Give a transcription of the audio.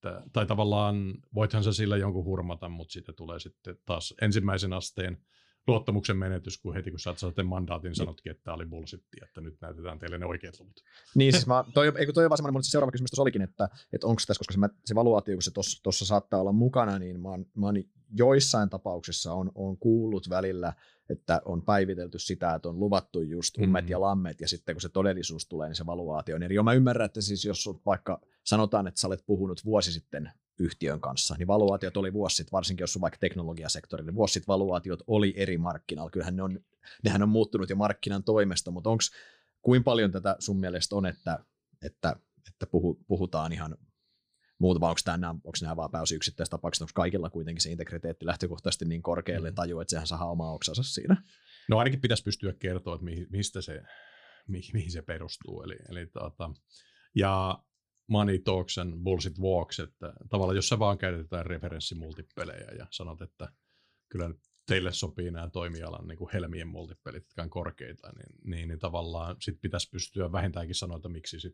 tai tavallaan voithan se sillä jonkun hurmata, mutta siitä tulee sitten taas ensimmäisen asteen Luottamuksen menetys, kun heti kun sen saat mandaatin, niin sanotkin, että tämä oli bullshit, että nyt näytetään teille ne oikeat luvut. Niin, siis mä, toi, toi on vaan semmoinen, mun se seuraava kysymys tuossa olikin, että et onko tässä, koska se, se valuaatio, kun se tuossa saattaa olla mukana, niin mä oon, mä oon, joissain tapauksissa on, on kuullut välillä, että on päivitelty sitä, että on luvattu just ummet ja lammet, ja sitten kun se todellisuus tulee, niin se valuaatio on eri. Ja mä ymmärrän, että siis, jos vaikka sanotaan, että sä olet puhunut vuosi sitten, yhtiön kanssa, niin valuaatiot oli vuosi sitten, varsinkin jos on vaikka teknologiasektori, niin vuosi valuaatiot oli eri markkinoilla. Kyllähän ne on, on muuttunut ja markkinan toimesta, mutta onko, kuinka paljon tätä sun mielestä on, että, että, että puhutaan ihan muuta, vai onko nämä, nämä vain pääosin yksittäistä tapauksista, onko kaikilla kuitenkin se integriteetti lähtökohtaisesti niin korkealle mm-hmm. taju, tajua, että sehän saa omaa siinä? No ainakin pitäisi pystyä kertoa, että mihin, mistä se, mihin, mihin se perustuu. Eli, eli tota, ja Money Talksen Bullshit Walks, että tavallaan jos sä vaan käytetään jotain referenssimultippelejä ja sanot, että kyllä teille sopii nämä toimialan niin kuin helmien multiplit, jotka on korkeita, niin, niin, niin tavallaan sitten pitäisi pystyä vähintäänkin sanoa, että miksi